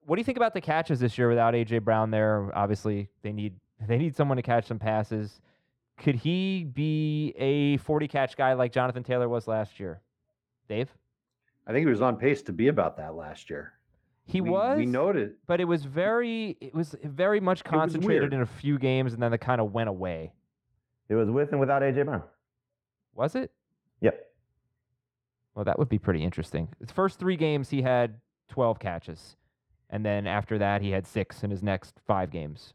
What do you think about the catches this year without AJ Brown there? Obviously, they need they need someone to catch some passes. Could he be a forty catch guy like Jonathan Taylor was last year, Dave? I think he was on pace to be about that last year. He we, was. We noted, but it was very, it was very much concentrated in a few games, and then it kind of went away. It was with and without AJ Brown, was it? Yep. Well, that would be pretty interesting. The first three games he had twelve catches, and then after that he had six in his next five games.